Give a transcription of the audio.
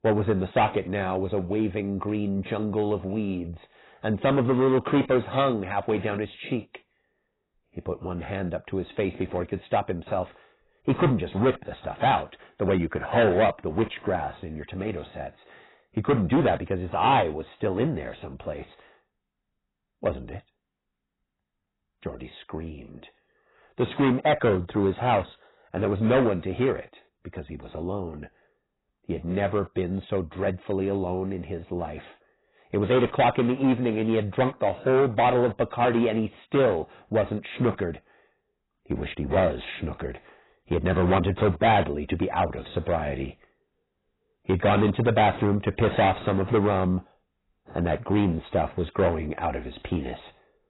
What was in the socket now was a waving green jungle of weeds, and some of the little creepers hung halfway down his cheek. He put one hand up to his face before he could stop himself. He couldn't just rip the stuff out, the way you could hoe up the witch grass in your tomato sets. He couldn't do that because his eye was still in there someplace. Wasn't it? Geordie screamed. The scream echoed through his house, and there was no one to hear it because he was alone. He had never been so dreadfully alone in his life. It was eight o'clock in the evening and he had drunk the whole bottle of Bacardi and he still wasn't schnookered. He wished he was schnookered. He had never wanted so badly to be out of sobriety. He had gone into the bathroom to piss off some of the rum and that green stuff was growing out of his penis.